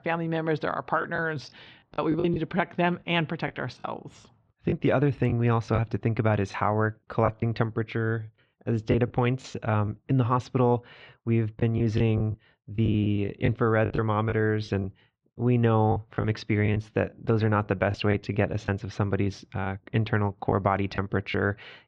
family members, they're our partners, but we really need to protect them and protect ourselves. I think the other thing we also have to think about is how we're collecting temperature as data points. Um, in the hospital, we've been using the infrared thermometers and we know from experience that those are not the best way to get a sense of somebody's uh, internal core body temperature.